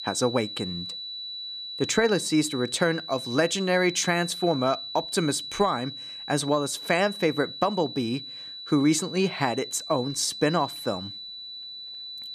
has awakened. The trailer sees the return of legendary Transformer Optimus Prime as well as fan favorite Bumblebee who recently had its own spin-off film.